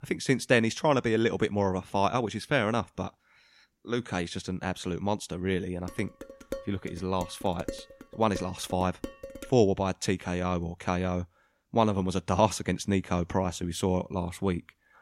I think since then he's trying to be a little bit more of a fighter, which is fair enough, but Luke just an absolute monster, really. And I think if you look at his last fights, one of his last five, four were by TKO or KO. One of them was a DAS against Nico Price, who we saw last week.